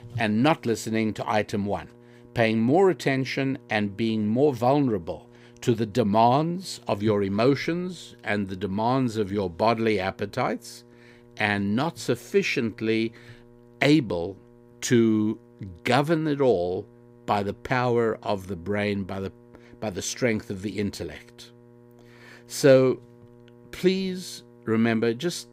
and not listening to item one. Paying more attention and being more vulnerable to the demands of your emotions and the demands of your bodily appetites and not sufficiently able to. Govern it all by the power of the brain by the by the strength of the intellect, so please remember, just